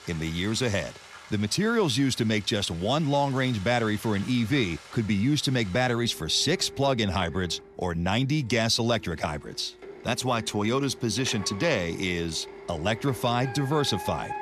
in the years ahead. The materials used to make just one long range battery for an EV could be used to make batteries for six plug in hybrids or 90 gas electric hybrids. That's why Toyota's position today is electrified, diversified,